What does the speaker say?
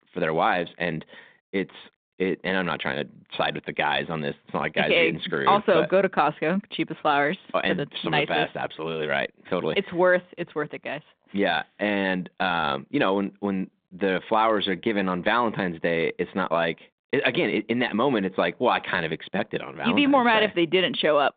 for their wives, and it's. It, and I'm not trying to side with the guys on this. It's not like guys AKA, are getting screwed. Also, but. go to Costco, cheapest flowers oh, and the some of the best. Absolutely right. Totally. It's worth. It's worth it, guys. Yeah, and um, you know when when the flowers are given on Valentine's Day, it's not like it, again it, in that moment. It's like, well, I kind of expected on Valentine's. Day. You'd be more Day. mad if they didn't show up,